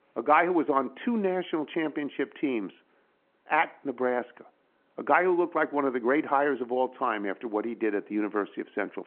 a guy who was on two national championship teams at Nebraska, a guy who looked like one of the great hires of all time after what he did at the University of